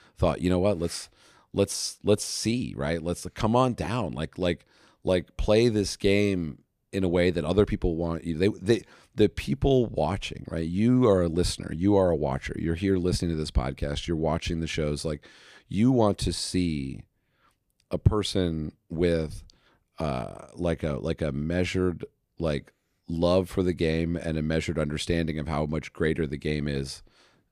thought, you know what, let's let's let's see, right? Let's come on down, like like like play this game in a way that other people want they they the people watching right you are a listener you are a watcher you're here listening to this podcast you're watching the show's like you want to see a person with uh like a like a measured like love for the game and a measured understanding of how much greater the game is